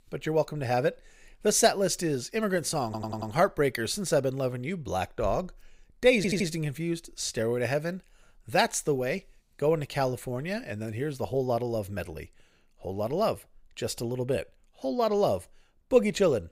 but you're welcome to have it. The set list is Immigrant Song, Heartbreaker, Since I've Been Loving You, Black Dog, Dazed and Confused, Stairway to Heaven. That's the way. Go to California, and then here's the Whole Lot of Love medley. Whole lot of love. Just a little bit. Whole lot of love. Boogie chillin'.